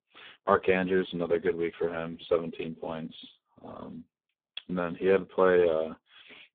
Mark Andrews, another good week for him, 17 points. Um, and then he had to play uh,